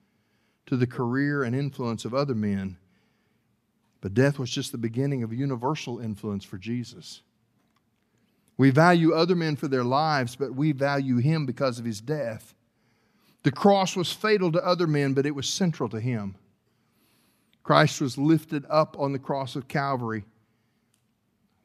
to the career and influence of other men, but death was just the beginning of a universal influence for Jesus. We value other men for their lives, but we value him because of his death. The cross was fatal to other men, but it was central to him. Christ was lifted up on the cross of Calvary.